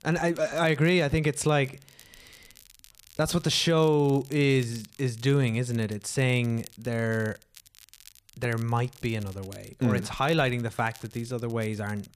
and I I agree. I think it's like that's what the show is is doing, isn't it? It's saying they're. There might be another way, or mm-hmm. it's highlighting the fact that these other ways aren't